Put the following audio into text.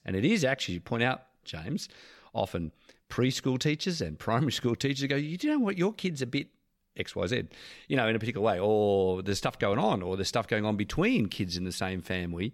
And it is actually, you point out, James, often preschool teachers and primary school teachers go, you know what, your kids are a bit XYZ, you know, in a particular way, or there's stuff going on, or there's stuff going on between kids in the same family,